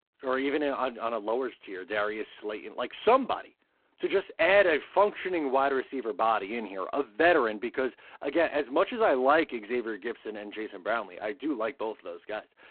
or even on, on a lower tier, Darius Slayton, like somebody to just add a functioning wide receiver body in here, a veteran. Because again, as much as I like Xavier Gibson and Jason Brownlee, I do like both of those guys.